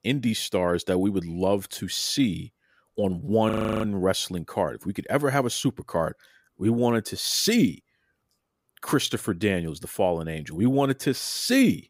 indie stars that we would love to see on one wrestling card. If we could ever have a super card, we wanted to see Christopher Daniels, the fallen angel. We wanted to see